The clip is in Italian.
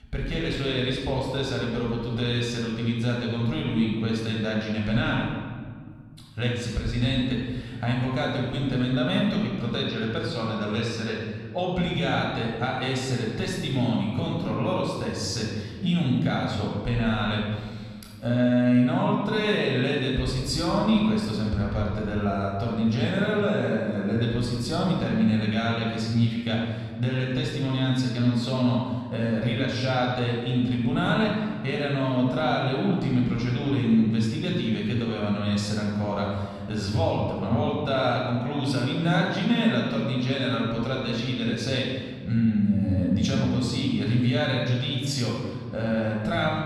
perché le sue risposte sarebbero potute essere utilizzate contro di lui in questa indagine penale. L'ex presidente ha invocato il quinto emendamento che protegge le persone dall'essere obbligate a essere testimoni contro loro stesse in un caso penale. Eh, inoltre le deposizioni, questo sempre a parte dell'attorney general, eh, le deposizioni, termine legale che significa delle testimonianze che non sono eh, rilasciate in tribunale, erano tra le ultime procedure investigative che dovevano essere ancora eh, svolte. Una volta conclusa l'indagine, l'attorney general potrà decidere se mh, eh, diciamo così, rinviare a giudizio eh,